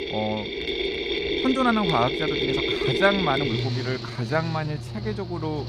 어... 현존하는 과학자들 중에서 가장 많은 물고기를 가장 많이 체계적으로